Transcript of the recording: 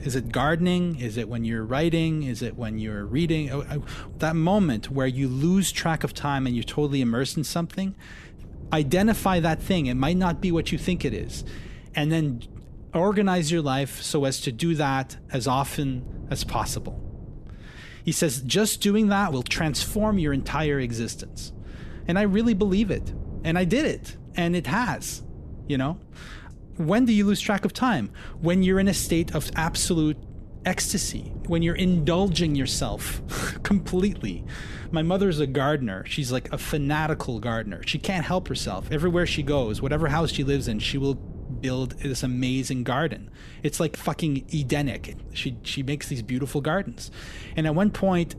Is it gardening? Is it when you're writing? Is it when you're reading? Oh, that moment where you lose track of time and you're totally immersed in something, identify that thing. It might not be what you think it is. And then organize your life so as to do that as often as possible. He says just doing that will transform your entire existence. And I really believe it. And I did it. And it has, you know. When do you lose track of time? When you're in a state of absolute ecstasy, when you're indulging yourself completely. My mother's a gardener. She's like a fanatical gardener. She can't help herself. Everywhere she goes, whatever house she lives in, she will build this amazing garden. It's like fucking edenic. She she makes these beautiful gardens. And at one point,